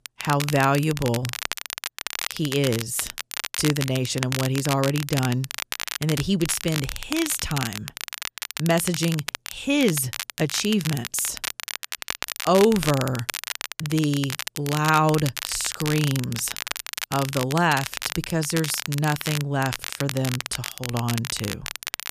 how valuable he is. To the nation and what he's already done, and that he would spend his time messaging his achievements over the loud screams of the left because there's nothing left for them to hold on to